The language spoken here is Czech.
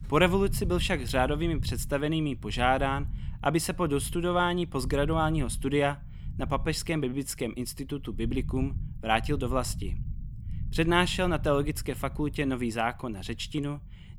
Po revoluci byl však řádovými představenými požádán, aby se po dostudování postgraduálního studia na Papežském biblickém institutu Biblikum vrátil do vlasti. Přednášel na teologické fakultě Nový zákon na řečtinu.